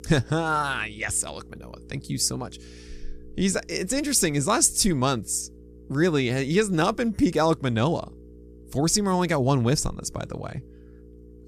yes, Alec Manoa, thank you so much. He's it's interesting his last two months really he has not been peak Alec Manoa. Four Seamer only got one whiffs on this, by the way.